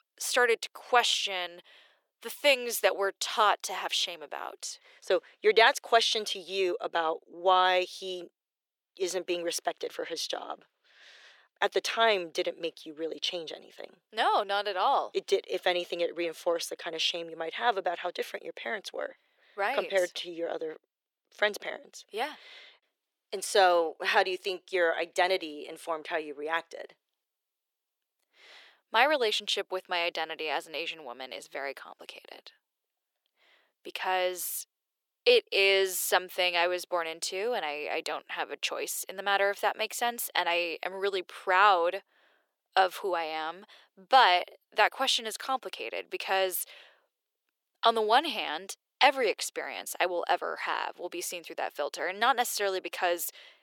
started to question the things that we're taught to have shame about. So, your dad's question to you about why he isn't being respected for his job at the time didn't make you really change anything. No, not at all. It did, if anything, it reinforced the kind of shame you might have about how different your parents were. Right. compared to your other friends' parents yeah And so how do you think your identity informed how you reacted? My relationship with my identity as an Asian woman is very complicated because it is something I was born into and I, I don't have a choice in the matter if that makes sense and I am really proud of who I am but that question is complicated because on the one hand, Every experience I will ever have will be seen through that filter, and not necessarily because